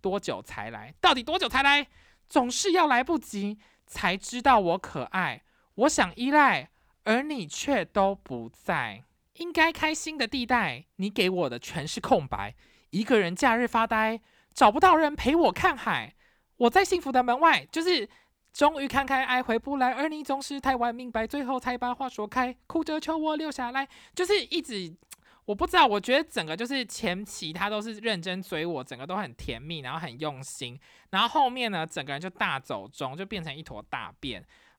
多久才来？到底多久才来？总是要来不及，才知道我可爱。我想依赖，而你却都不在。应该开心的地带，你给我的全是空白。一个人假日发呆，找不到人陪我看海。我在幸福的门外，就是终于看开爱回不来，而你总是太晚明白，最后才把话说开，哭着求我留下来，就是一直我不知道，我觉得整个就是前期他都是认真追我，整个都很甜蜜，然后很用心，然后后面呢，整个人就大走中，就变成一坨大便